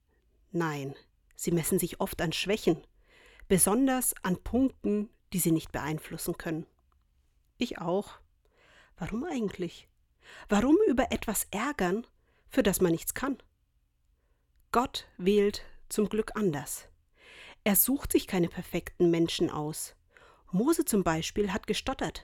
Nein, sie messen sich oft an Schwächen. Besonders an Punkten, die sie nicht beeinflussen können. Ich auch. Warum eigentlich? Warum über etwas ärgern, für das man nichts kann? Gott wählt zum Glück anders. Er sucht sich keine perfekten Menschen aus. Mose zum Beispiel hat gestottert.